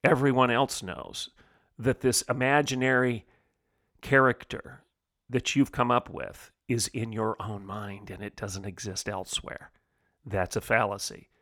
everyone else knows that this imaginary character that you've come up with is in your own mind and it doesn't exist elsewhere. That's a fallacy.